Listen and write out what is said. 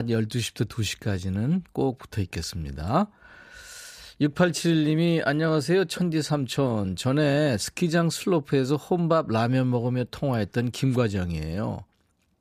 12시부터 2시까지는 꼭 붙어 있겠습니다. 6871 님이 안녕하세요. 천지 삼촌. 전에 스키장 슬로프에서 혼밥 라면 먹으며 통화했던 김과장이에요.